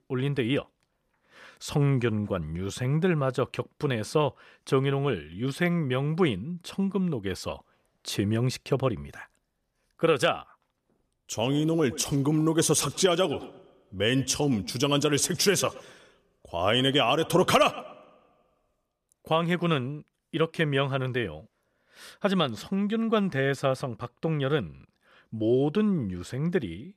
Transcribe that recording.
올린 데 이어 성균관 유생들마저 격분해서 정인홍을 유생 명부인 청금록에서 제명시켜버립니다 그러자 정인홍을 청금록에서 삭제하자고 맨 처음 주장한 자를 색출해서 과인에게 아뢰토록 하라! 광해군은 이렇게 명하는데요 하지만 성균관 대사성 박동렬은 모든 유생들이